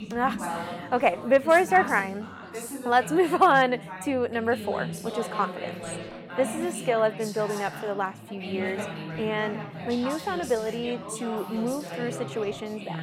Ugh. okay before i start crying Let's move on to number four, which is confidence. This is a skill I've been building up for the last few years, and my newfound ability to move through situations that